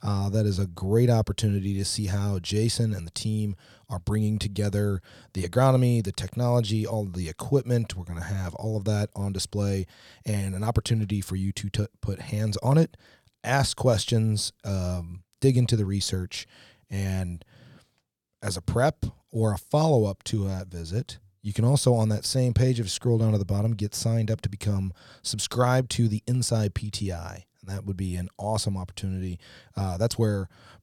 uh, that is a great opportunity to see how jason and the team are bringing together the agronomy the technology all of the equipment we're going to have all of that on display and an opportunity for you to t- put hands on it ask questions um, dig into the research and as a prep or a follow-up to that visit. You can also, on that same page, if you scroll down to the bottom, get signed up to become subscribed to the Inside PTI. And that would be an awesome opportunity. Uh, that's where